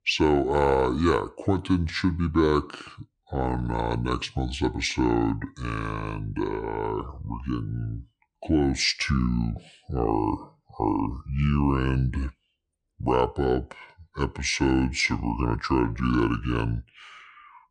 So uh, yeah, Quentin should be back on uh, next month's episode, and uh, we're getting close to our our year end wrap up episode. So we're going to try to do that again